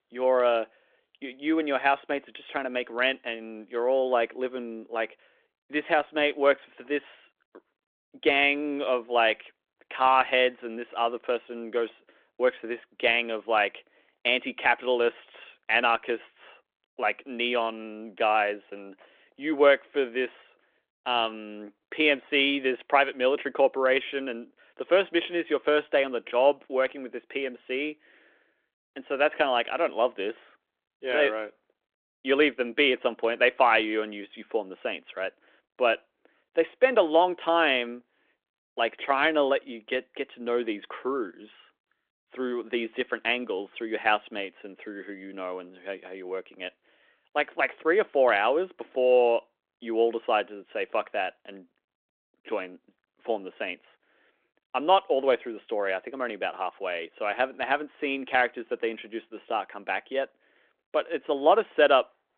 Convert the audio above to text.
you're a. Uh, you and your housemates are just trying to make rent and you're all like living like this housemate works for this gang of like car heads and this other person goes works for this gang of like anti-capitalists anarchists like neon guys and you work for this um, pmc this private military corporation and the first mission is your first day on the job working with this pmc and so that's kind of like i don't love this they, yeah right. You leave them be at some point. They fire you and you you form the Saints, right? But they spend a long time like trying to let you get get to know these crews through these different angles, through your housemates and through who you know and how, how you're working it. Like like three or four hours before you all decide to say fuck that and join form the Saints. I'm not all the way through the story. I think I'm only about halfway. So I haven't they haven't seen characters that they introduced at the start come back yet. But it's a lot of setup